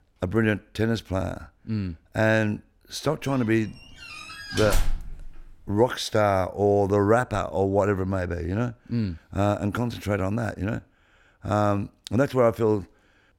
a brilliant tennis player mm. and stop trying to be the rock star or the rapper or whatever it may be, you know, mm. uh, and concentrate on that, you know. Um, and that's where I feel